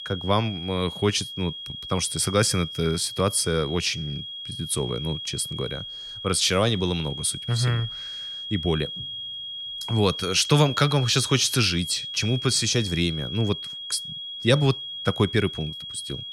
Как вам хочется, Ну, потому что, я согласен, эта ситуация очень пиздецовая, ну, честно говоря. разочарований было много, судя по uh-huh. всему. И боли. Вот, что вам, как вам сейчас хочется жить? Чему посвящать время? Ну, вот, я бы вот такой первый пункт допустил.